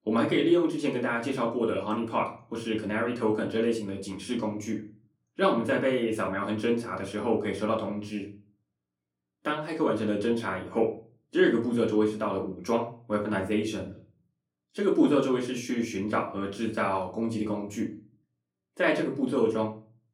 我们还可以利用之前跟大家介绍过的 Honey Pot 或是 Canary Token 这类型的警示工具，让我们在被扫描和侦查的时候可以收到通知。当骇客完成了侦查以后，第、这、二个步骤就会是到了武装 （Weaponization） 了。这个步骤就会是去寻找和制造攻击的工具。在这个步骤中